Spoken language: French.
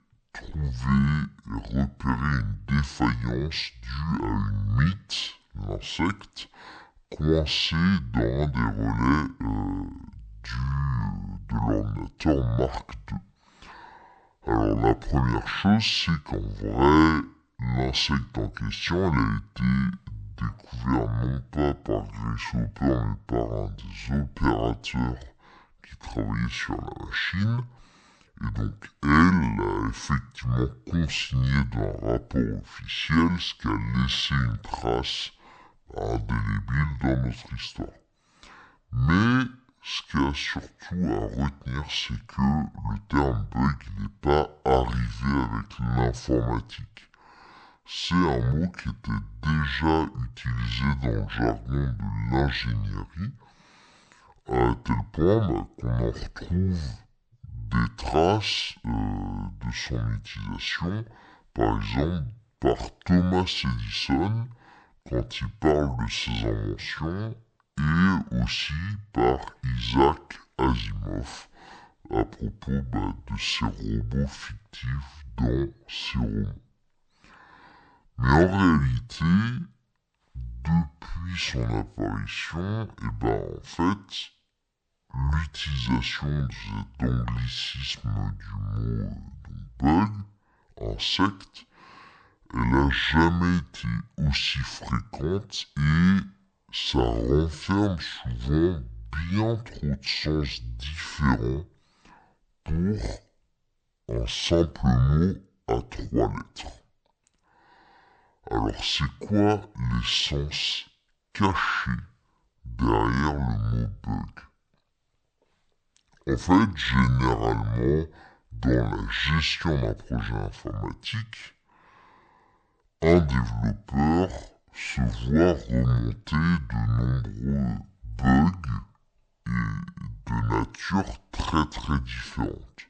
trouvée et repérée une défaillance due à une mythe, l'insecte, coincée dans un des relais euh, du, de l'ordinateur Mark II. Alors, la première chose, c'est qu'en vrai, l'insecte en question, elle a été découverte non pas par Grace Hopper, mais par un des opérateurs qui travaillait sur la machine. Et donc, elle l'a effectivement consigné un rapport officiel, ce qui a laissé une trace indélébile dans notre histoire. Mais ce qu'il y a surtout à retenir, c'est que le terme bug, il n'est pas arrivé avec l'informatique. C'est un mot qui était déjà utilisé dans le jargon de l'ingénierie, à tel point qu'on en retrouve des traces euh, de son utilisation, par exemple par Thomas Edison quand il parle de ses inventions et aussi par Isaac Asimov à propos bah, de ses robots fictifs dans ses romans. Mais en réalité, depuis son apparition, et bah, en fait, l'utilisation de cet anglicisme du mot euh, donc bug insecte, elle a jamais été aussi fréquente et ça renferme souvent bien trop de sens différents pour un simple mot à trois lettres. Alors c'est quoi les sens cachés derrière le mot bug. En fait, généralement, dans la gestion d'un projet informatique, un développeur se voit remonter de nombreux bugs et de nature très très différente.